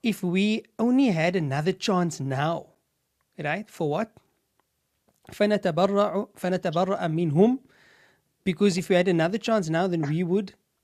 If we only had another chance now, right? For what? Because if we had another chance now, then we would.